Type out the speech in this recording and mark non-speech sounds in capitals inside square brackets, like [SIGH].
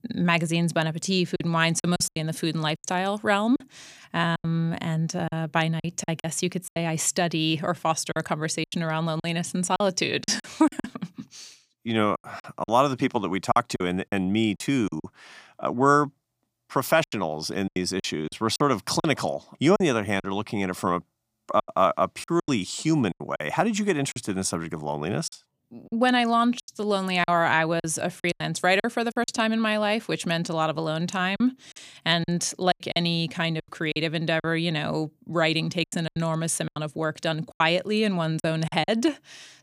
magazines, Bon Appetit, Food and Wine. So mostly in the food and lifestyle realm. Um, and uh, by night, I guess you could say I study or foster a conversation around loneliness and solitude. [LAUGHS] you know, a lot of the people that we talk to, and and me too, uh, we're Professionals in these issues were sort of clinical. You, on the other hand, are looking at it from a, a, a purely human way. How did you get interested in the subject of loneliness? When I launched The Lonely Hour, I was a freelance writer for the first time in my life, which meant a lot of alone time. And like any kind of creative endeavor, you know, writing takes an enormous amount of work done quietly in one's own head.